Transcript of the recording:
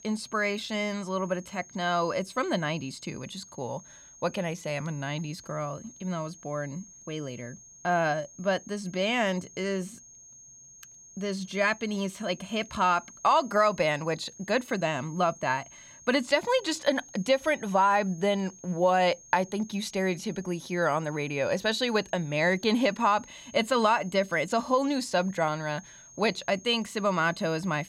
inspirations, a little bit of techno. It's from the 90s, too, which is cool. What can I say? I'm a 90s girl, even though I was born. Way later. Uh, but this band is this Japanese, like hip hop, all girl band, which good for them. Love that. But it's definitely just a different vibe than what I think you stereotypically hear on the radio, especially with American hip hop. It's a lot different. It's a whole new subgenre, which I think Sibomato is my